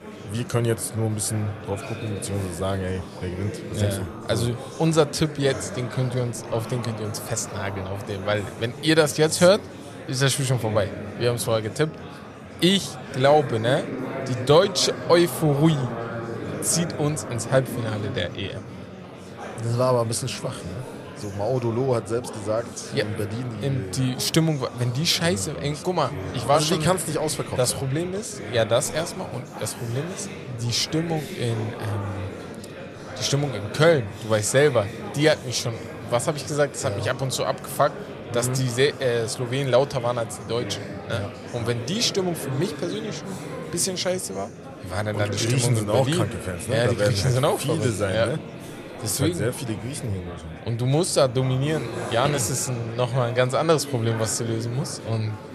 Wir können jetzt nur ein bisschen drauf gucken, bzw. sagen, ey, wer gewinnt? Was ja. denkst du? So. Also, unser Tipp jetzt, den könnt ihr uns, auf den könnt ihr uns festnageln, auf den, weil, wenn ihr das jetzt also, hört, ist das Spiel schon vorbei. Wir haben es vorher getippt. Ich glaube, ne, die deutsche Euphorie zieht uns ins Halbfinale der EM. Das war aber ein bisschen schwach, ne? So Dolo hat selbst gesagt, so ja, in Berlin die, in die Stimmung, wenn die Scheiße Stimmung war. Ey, guck mal, ich war also schon. Die das nicht Das Problem sein. ist ja das erstmal und das Problem ist die Stimmung in ähm, die Stimmung in Köln. Du weißt selber, die hat mich schon. Was habe ich gesagt? Das hat ja. mich ab und zu abgefuckt, dass mhm. die äh, Slowenen lauter waren als die Deutschen. Ne? Ja. Und ja. wenn die Stimmung für mich persönlich schon ein bisschen scheiße war, wie waren denn und dann die, die Stimmung? Sind in auch Berlin? kranke Fans, ne? Ja, da die, die Griechen sind halt auch viele verwandt. sein. Ja. Ne? deswegen es sind halt sehr viele Griechen hier in Deutschland und du musst da dominieren. Ja, Janis ist ein, noch mal ein ganz anderes Problem, was du lösen muss und